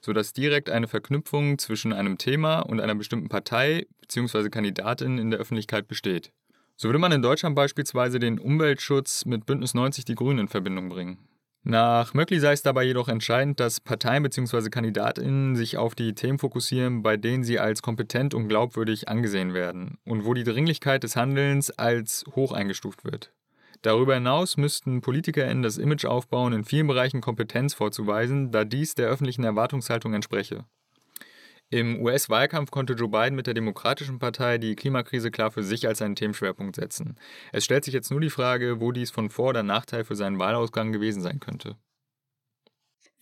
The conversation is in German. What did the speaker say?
sodass direkt eine Verknüpfung zwischen einem Thema und einer bestimmten Partei bzw. Kandidatin in der Öffentlichkeit besteht. So würde man in Deutschland beispielsweise den Umweltschutz mit Bündnis 90 die Grünen in Verbindung bringen. Nach Möckli sei es dabei jedoch entscheidend, dass Parteien bzw. KandidatInnen sich auf die Themen fokussieren, bei denen sie als kompetent und glaubwürdig angesehen werden und wo die Dringlichkeit des Handelns als hoch eingestuft wird. Darüber hinaus müssten PolitikerInnen das Image aufbauen, in vielen Bereichen Kompetenz vorzuweisen, da dies der öffentlichen Erwartungshaltung entspreche. Im US-Wahlkampf konnte Joe Biden mit der Demokratischen Partei die Klimakrise klar für sich als einen Themenschwerpunkt setzen. Es stellt sich jetzt nur die Frage, wo dies von Vor- oder Nachteil für seinen Wahlausgang gewesen sein könnte.